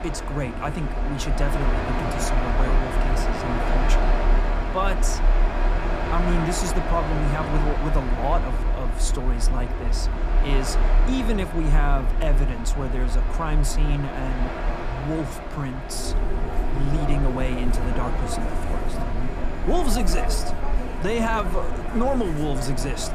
it's great. I think we should definitely look into some more werewolf cases in the future. But I mean, this is the problem we have with, with a lot of, of stories like this, is even if we have evidence where there's a crime scene and wolf prints leading away into the darkness of the forest. Mm-hmm. Wolves exist. They have uh, normal wolves exist.